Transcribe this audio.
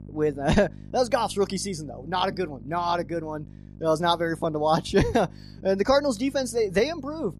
With uh, that was Goff's rookie season though. Not a good one. Not a good one. It was not very fun to watch, and the Cardinals' defense they they improve,